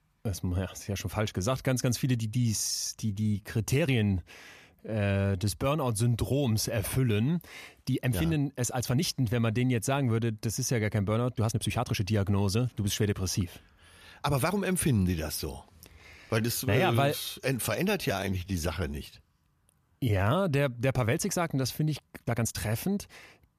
das ist ja schon falsch gesagt, ganz, ganz viele, die dies, die die Kriterien äh, des Burnout-Syndroms erfüllen, die empfinden ja. es als vernichtend, wenn man denen jetzt sagen würde, das ist ja gar kein Burnout, du hast eine psychiatrische Diagnose, du bist schwer depressiv. Aber warum empfinden die das so? Weil das, naja, weil weil das verändert ja eigentlich die Sache nicht. Ja, der der Pavelzig sagt, sagten, das finde ich da ganz treffend.